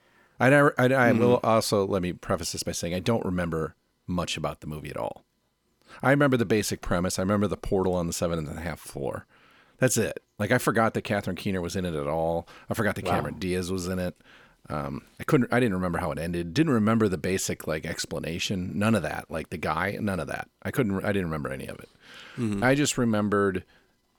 I never I, mm-hmm. I will also let me preface this by saying I don't remember much about the movie at all. I remember the basic premise, I remember the portal on the seventh and a half floor. That's it. Like I forgot that Katherine Keener was in it at all. I forgot that wow. Cameron Diaz was in it. Um, I couldn't. I didn't remember how it ended. Didn't remember the basic like explanation. None of that. Like the guy. None of that. I couldn't. I didn't remember any of it. Mm-hmm. I just remembered